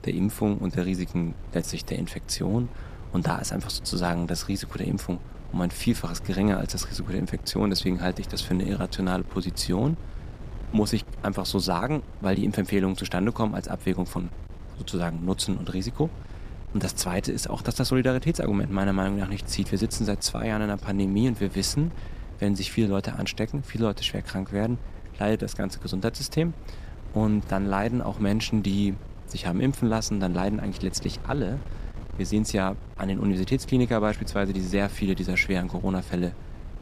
der Impfung und der Risiken letztlich der Infektion. Und da ist einfach sozusagen das Risiko der Impfung um ein Vielfaches geringer als das Risiko der Infektion. Deswegen halte ich das für eine irrationale Position. Muss ich einfach so sagen, weil die Impfempfehlungen zustande kommen als Abwägung von sozusagen Nutzen und Risiko. Und das Zweite ist auch, dass das Solidaritätsargument meiner Meinung nach nicht zieht. Wir sitzen seit zwei Jahren in einer Pandemie und wir wissen, wenn sich viele Leute anstecken, viele Leute schwer krank werden, leidet das ganze Gesundheitssystem. Und dann leiden auch Menschen, die sich haben impfen lassen, dann leiden eigentlich letztlich alle. Wir sehen es ja an den Universitätsklinikern beispielsweise, die sehr viele dieser schweren Corona-Fälle